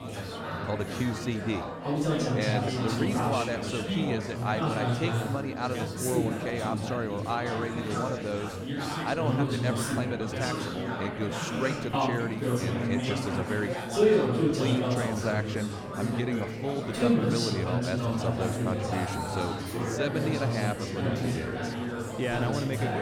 called a QCD, and the reason why that's so key is that I, when I take the money out of the 401k, I'm sorry, or IRA, either one of those, I don't have to ever claim it as taxable. It goes straight to the charity, and it just is a very clean transaction. I'm getting a full deductibility in all essence of those contributions. So, 70 and a half is when that begins. Yeah. And I want to make a